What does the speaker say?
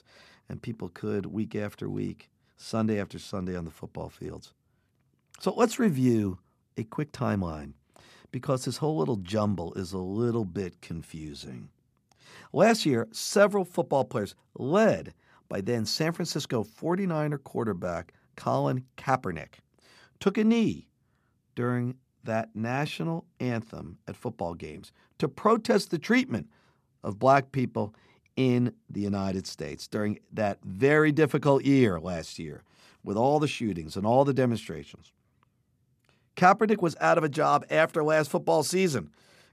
and people could week after week, Sunday after Sunday on the football fields. So let's review a quick timeline because this whole little jumble is a little bit confusing last year several football players led by then san francisco 49er quarterback colin kaepernick took a knee during that national anthem at football games to protest the treatment of black people in the united states during that very difficult year last year with all the shootings and all the demonstrations Kaepernick was out of a job after last football season,